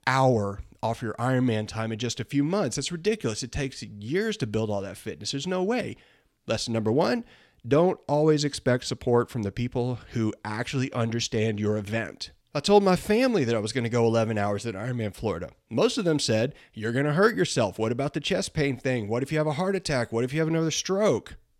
hour off your Ironman time in just a few months. That's ridiculous. It takes years to build all that fitness. There's no way. Lesson number one don't always expect support from the people who actually understand your event. I told my family that I was going to go 11 hours at Ironman, Florida. Most of them said, You're going to hurt yourself. What about the chest pain thing? What if you have a heart attack? What if you have another stroke?